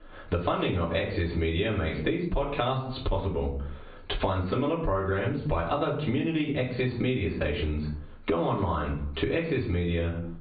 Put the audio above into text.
The funding of Access Media makes these podcasts possible. To find similar programs by other community access media stations, go online to accessmedia.com.